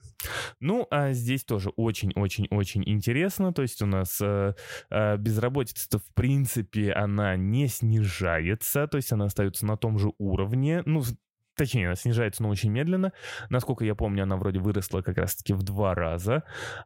Ну, а здесь тоже очень-очень-очень интересно, то есть у нас безработица-то в принципе она не снижается, то есть она остается на том же уровне, ну, Точнее, она снижается, но очень медленно. Насколько я помню, она вроде выросла как раз-таки в два раза.